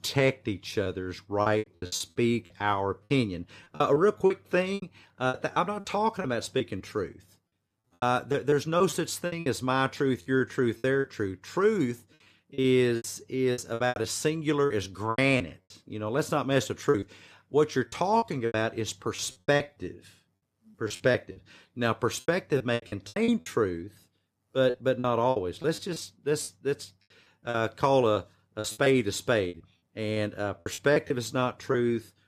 each other's right to speak our opinion. Uh, a real quick thing uh, th- I'm not talking about speaking truth. Uh, th- there's no such thing as my truth, your truth, their truth. Truth is, is about as singular as granite. You know, let's not mess with truth what you're talking about is perspective perspective now perspective may contain truth but but not always let's just let's let's uh, call a, a spade a spade and uh, perspective is not truth